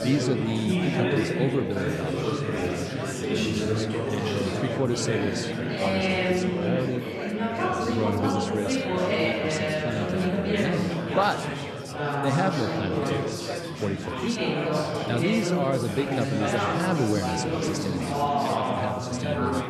These are the companies over a billion dollars in revenues, and three quarters say this water is an increasing priority. Uh, growing business risk and 88% plan to actively manage, but they have no plan in place, 44%. Now these are the big companies that have awareness about sustainability. They often have a sustainability